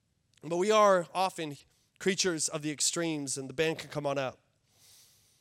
But we are often creatures of the extremes, and the band can come on up.